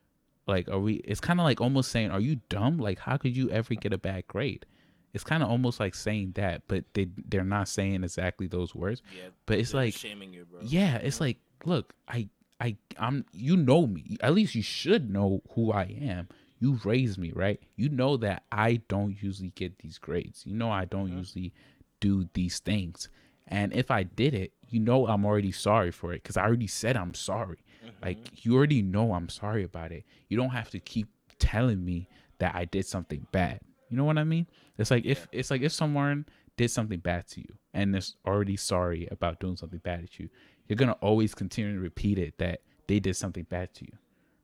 like, are we? It's kind of like almost saying, "Are you dumb?" Like, how could you ever get a bad grade? It's kind of almost like saying that, but they they're not saying exactly those words. Yeah, but it's like, shaming you, bro. yeah, it's like, look, I, I, I'm. You know me. At least you should know who I am. You raised me, right? You know that I don't usually get these grades. You know I don't mm-hmm. usually do these things. And if I did it, you know I'm already sorry for it cuz I already said I'm sorry. Mm-hmm. Like you already know I'm sorry about it. You don't have to keep telling me that I did something bad. You know what I mean? It's like yeah. if it's like if someone did something bad to you and they already sorry about doing something bad to you, you're going to always continue to repeat it that they did something bad to you.